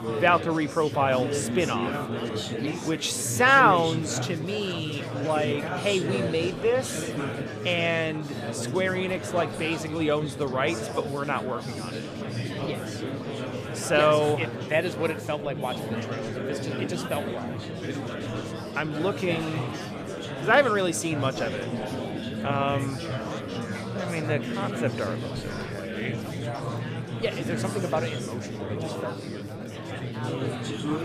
valkyrie profile spin-off yes which sounds to me like hey we made this and square enix like basically owns the rights but we're not working on it yes so yes. It, that is what it felt like watching the trailers like this just it just felt wrong i'm looking because i haven't really seen much of it um i mean the concept art looks okay yeah, is there something about it in motion though that just felt weird? Mm.